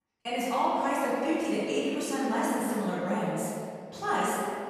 And is all priced at 50 to 80% less than similar brands. Plus,